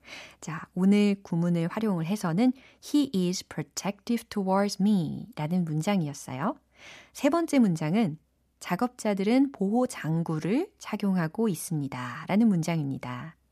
자 오늘 구문을 활용을 해서는 "He is protective towards me" 라는 문장이었어요. 세 번째 문장은 작업자들은 보호장구를 착용하고 있습니다. 라는 문장입니다.